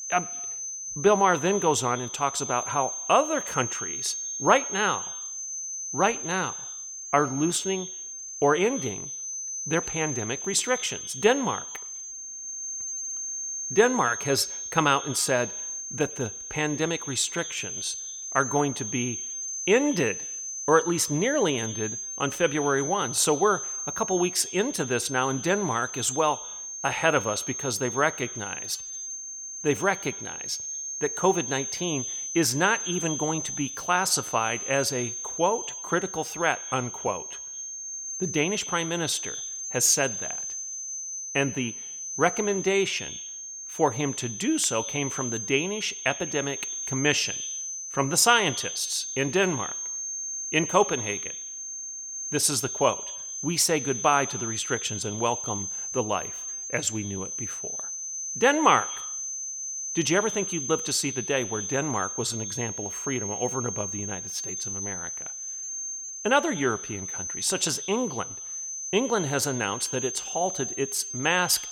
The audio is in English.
Uh, Bill Maher then goes on and talks about how other countries, right now, right now, are loosening or ending their pandemic restrictions. Denmark. Denmark has come out and said that the pandemic restrictions are going to be ended, or at least nearly ended, on February one. So we're a couple weeks into this now, and Denmark is well ahead of us because they've recognized. They've recognized that COVID 19 is not even going to be classified as a quote, critical threat, unquote. The Danish prime minister has said that. And the recommendation for him to do so came from the Danish Epidemic Commission, from the scientists in Denmark, in Copenhagen. This is the quote We say goodbye to the restrictions and welcome the life as we knew it before. Denmark did you ever think you'd live to see the day where denmark was an example of freedom over and above the united states of america? in other european countries, such as england, england has announced that it's halted its mask